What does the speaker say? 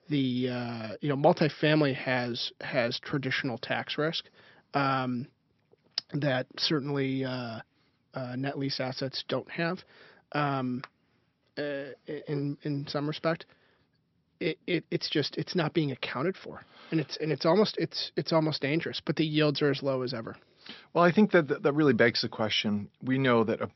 The uh, you know multifamily has has traditional tax risk um, that certainly uh, uh, net lease assets don't have. Um, uh, in, in some respect, it, it, it's just it's not being accounted for, and, it's, and it's, almost, it's it's almost dangerous. But the yields are as low as ever. Well, I think that that really begs the question. We know that a